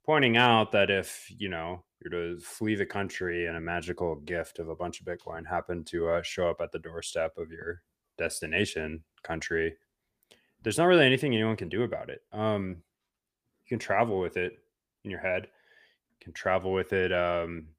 pointing out that if you know you're to flee the country and a magical gift of a bunch of bitcoin happened to uh, show up at the doorstep of your destination country there's not really anything anyone can do about it um you can travel with it in your head you can travel with it um